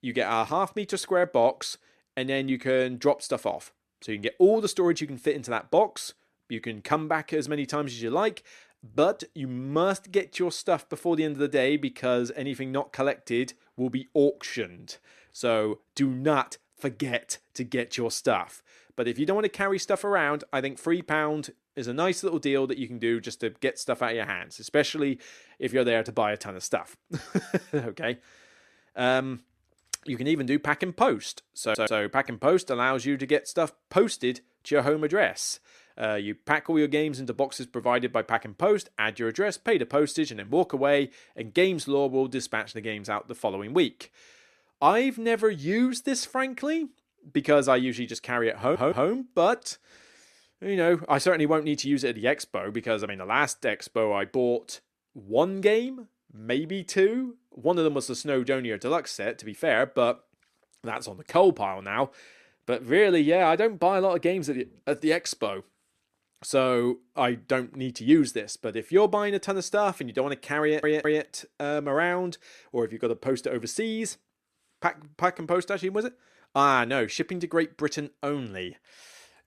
you get a half meter square box, and then you can drop stuff off. So, you can get all the storage you can fit into that box. You can come back as many times as you like, but you must get your stuff before the end of the day because anything not collected will be auctioned. So, do not forget to get your stuff. But if you don't want to carry stuff around, I think £3 is a nice little deal that you can do just to get stuff out of your hands, especially if you're there to buy a ton of stuff. okay. Um, you can even do pack and post. So pack and post allows you to get stuff posted to your home address. Uh, you pack all your games into boxes provided by pack and post, add your address, pay the postage, and then walk away. And Games Law will dispatch the games out the following week. I've never used this, frankly, because I usually just carry it home. But you know, I certainly won't need to use it at the expo because I mean, the last expo I bought one game, maybe two. One of them was the Snowdonia Deluxe set, to be fair. But that's on the coal pile now. But really, yeah, I don't buy a lot of games at the, at the Expo. So I don't need to use this. But if you're buying a ton of stuff and you don't want to carry it um, around. Or if you've got to post it overseas. Pack pack and post, actually, was it? Ah, no. Shipping to Great Britain only.